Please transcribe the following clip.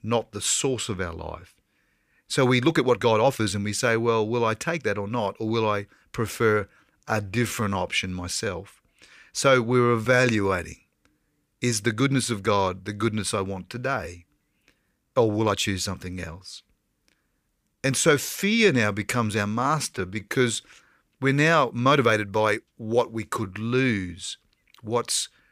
not the source of our life. So we look at what God offers and we say, well, will I take that or not? Or will I prefer a different option myself? So we're evaluating is the goodness of God the goodness I want today? Or will I choose something else? And so fear now becomes our master because we're now motivated by what we could lose what's